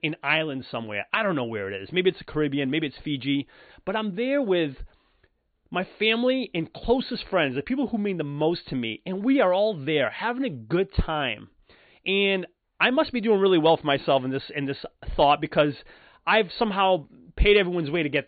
an island somewhere i don't know where it is maybe it's the caribbean maybe it's fiji but i'm there with my family and closest friends the people who mean the most to me and we are all there having a good time and i must be doing really well for myself in this in this thought because i've somehow Paid everyone's way to get